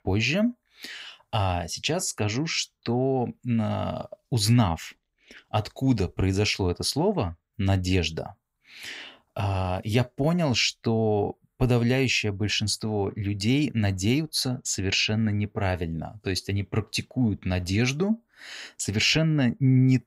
позже а сейчас скажу, что узнав, откуда произошло это слово ⁇ надежда ⁇ я понял, что подавляющее большинство людей надеются совершенно неправильно. То есть они практикуют надежду совершенно не